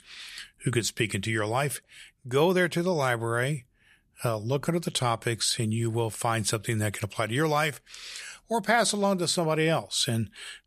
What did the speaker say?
Who could speak into your life? Go there to the library, uh, look under the topics and you will find something that can apply to your life or pass along to somebody else and